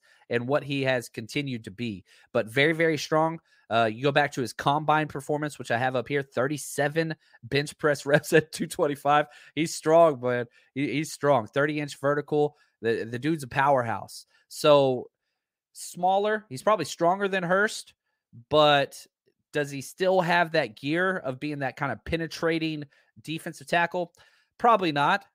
and what he has continued to be. But very very strong. Uh, You go back to his combine performance, which I have up here: thirty-seven bench press reps at two twenty-five. He's strong, but he, he's strong. Thirty-inch vertical. The the dude's a powerhouse. So smaller, he's probably stronger than Hurst. But does he still have that gear of being that kind of penetrating defensive tackle? probably not